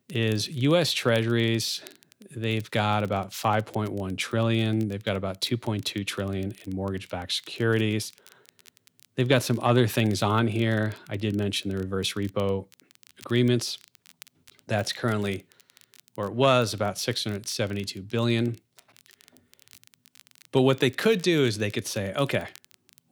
is US Treasuries, they've got about 5.1 trillion. They've got about 2.2 trillion in mortgage backed securities. They've got some other things on here. I did mention the reverse repo agreements. That's currently, or it was about 672 billion. But what they could do is they could say, okay